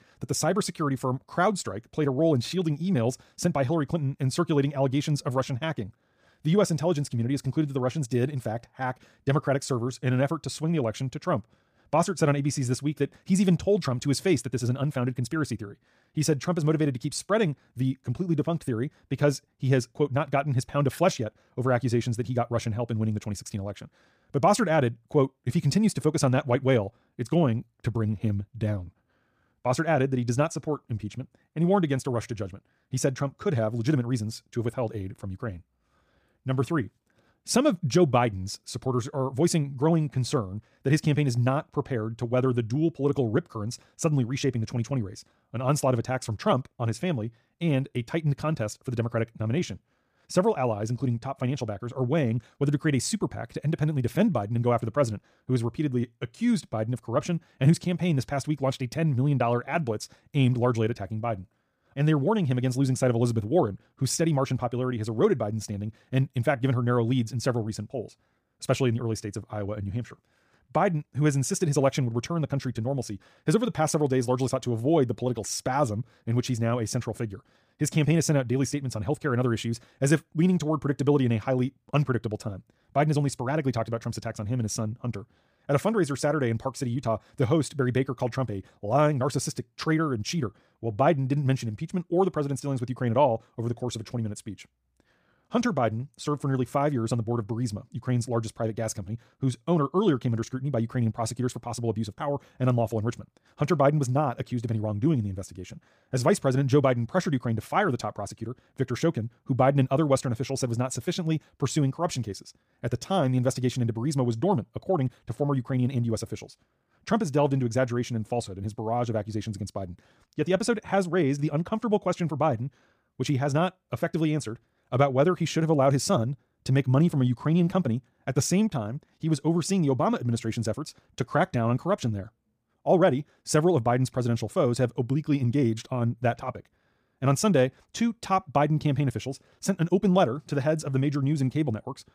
that the cybersecurity firm CrowdStrike played a role in shielding emails sent by Hillary Clinton and circulating allegations of Russian hacking. The U.S. intelligence community has concluded that the Russians did, in fact, hack Democratic servers in an effort to swing the election to Trump. Bossert said on ABC's This Week that he's even told Trump to his face that this is an unfounded conspiracy theory. He said Trump is motivated to keep spreading the completely defunct theory because he has, quote, not gotten his pound of flesh yet over accusations that he got Russian help in winning the 2016 election. But Bossert added, quote, if he continues to focus on that white whale, it's going to bring him down. Bossert added that he does not support impeachment. And he warned against a rush to judgment. He said Trump could have legitimate reasons to have withheld aid from Ukraine. Number three Some of Joe Biden's supporters are voicing growing concern that his campaign is not prepared to weather the dual political rip currents suddenly reshaping the 2020 race an onslaught of attacks from Trump on his family, and a tightened contest for the Democratic nomination. Several allies, including top financial backers, are weighing whether to create a super PAC to independently defend Biden and go after the president, who has repeatedly accused Biden of corruption and whose campaign this past week launched a $10 million ad blitz aimed largely at attacking Biden. And they're warning him against losing sight of Elizabeth Warren, whose steady Martian popularity has eroded Biden's standing and, in fact, given her narrow leads in several recent polls especially in the early states of iowa and new hampshire biden who has insisted his election would return the country to normalcy has over the past several days largely sought to avoid the political spasm in which he's now a central figure his campaign has sent out daily statements on health care and other issues as if leaning toward predictability in a highly unpredictable time biden has only sporadically talked about trump's attacks on him and his son hunter. At a fundraiser Saturday in Park City, Utah, the host, Barry Baker, called Trump a lying, narcissistic traitor and cheater, while Biden didn't mention impeachment or the president's dealings with Ukraine at all over the course of a 20 minute speech. Hunter Biden served for nearly five years on the board of Burisma, Ukraine's largest private gas company, whose owner earlier came under scrutiny by Ukrainian prosecutors for possible abuse of power and unlawful enrichment. Hunter Biden was not accused of any wrongdoing in the investigation. As Vice President, Joe Biden pressured Ukraine to fire the top prosecutor, Viktor Shokin, who Biden and other Western officials said was not sufficiently pursuing corruption cases. At the time, the investigation into Burisma was dormant, according to former Ukrainian and U.S. officials. Trump has delved into exaggeration and falsehood in his barrage of accusations against Biden. Yet the episode has raised the uncomfortable question for Biden. Which he has not effectively answered about whether he should have allowed his son to make money from a Ukrainian company at the same time he was overseeing the Obama administration's efforts to crack down on corruption there. Already, several of Biden's presidential foes have obliquely engaged on that topic. And on Sunday, two top Biden campaign officials sent an open letter to the heads of the major news and cable networks.